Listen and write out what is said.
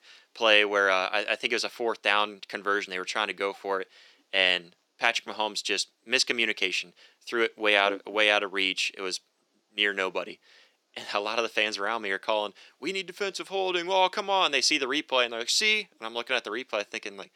play where uh, I, I think it was a fourth down conversion. They were trying to go for it, and Patrick Mahomes just miscommunication threw it way out of way out of reach. It was near nobody. A lot of the fans around me are calling. We need defensive holding. Well, oh, come on. They see the replay and they're like, "See?" And I'm looking at the replay, thinking like,